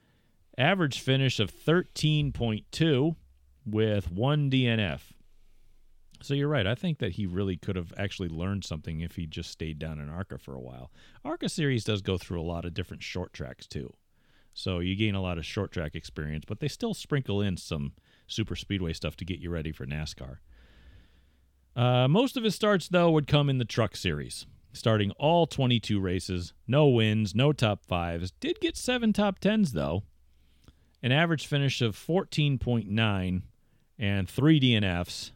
average finish of 13.2 with 1 DNF. So, you're right. I think that he really could have actually learned something if he just stayed down in ARCA for a while. ARCA series does go through a lot of different short tracks, too. So, you gain a lot of short track experience, but they still sprinkle in some Super Speedway stuff to get you ready for NASCAR. Uh, most of his starts, though, would come in the Truck Series, starting all 22 races. No wins, no top fives. Did get seven top tens, though. An average finish of 14.9 and three DNFs